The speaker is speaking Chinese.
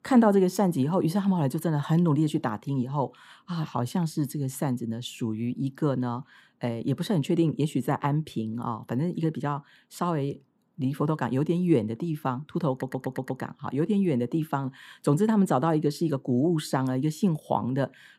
看到这个扇子以后，于是他们后来就真的很努力的去打听，以后啊，好像是这个扇子呢属于一个呢诶，也不是很确定，也许在安平啊、哦，反正一个比较稍微。离佛头港有点远的地方，秃头港哈，有点远的地方。总之，他们找到一个是一个谷物商啊，一个姓黄的